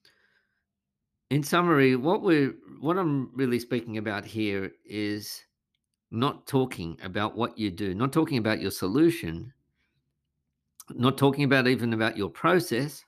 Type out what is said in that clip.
in summary, what we what I'm really speaking about here is not talking about what you do, not talking about your solution, not talking about even about your process,